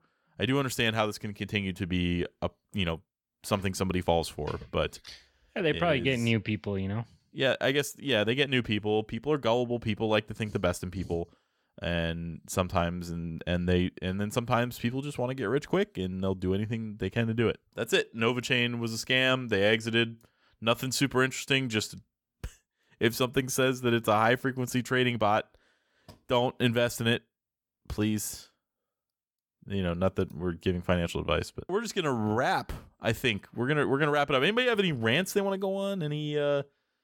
I do understand how this can continue to be a you know something somebody falls for. But yeah, they probably get is, new people. You know. Yeah, I guess. Yeah, they get new people. People are gullible. People like to think the best in people, and sometimes and and they and then sometimes people just want to get rich quick, and they'll do anything they can to do it. That's it. Nova Chain was a scam. They exited. Nothing super interesting. Just. A, if something says that it's a high frequency trading bot, don't invest in it, please. You know, not that we're giving financial advice, but we're just gonna wrap. I think we're gonna we're gonna wrap it up. Anybody have any rants they want to go on? Any uh